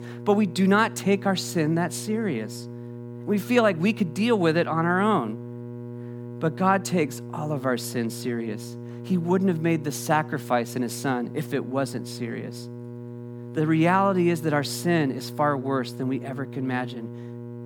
but we do not take our sin that serious. We feel like we could deal with it on our own. But God takes all of our sin serious. He wouldn't have made the sacrifice in his son if it wasn't serious. The reality is that our sin is far worse than we ever can imagine.